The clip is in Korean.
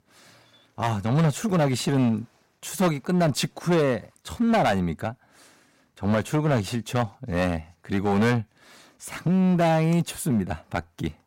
아 너무나 출근하기 싫은 추석이 끝난 직후의 첫날 아닙니까 정말 출근하기 싫죠 예 네. 그리고 오늘 상당히 춥습니다 밖이